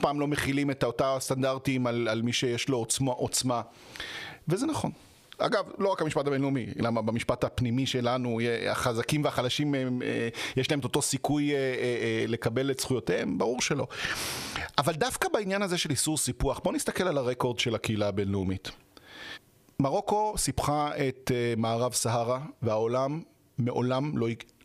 פעם לא מכילים את אותם הסטנדרטים על, על מי שיש לו עוצמה, עוצמה. וזה נכון. אגב, לא רק המשפט הבינלאומי, למה במשפט הפנימי שלנו החזקים והחלשים יש להם את אותו סיכוי לקבל את זכויותיהם? ברור שלא. אבל דווקא בעניין הזה של איסור סיפוח, בואו נסתכל על הרקורד של הקהילה הבינלאומית. מרוקו סיפחה את מערב סהרה, והעולם מעולם לא...